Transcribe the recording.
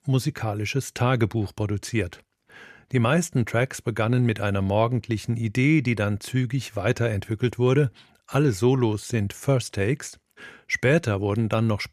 musikalisches Tagebuch produziert. Die meisten Tracks begannen mit einer morgendlichen Idee, die dann zügig weiterentwickelt wurde. Alle Solos sind First Takes. Später wurden dann noch